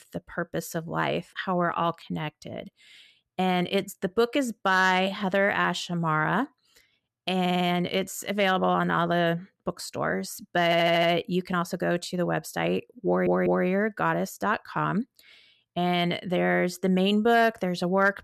the purpose of life how we're all connected and it's the book is by heather ashamara and it's available on all the bookstores but you can also go to the website warrior goddess.com and there's the main book there's a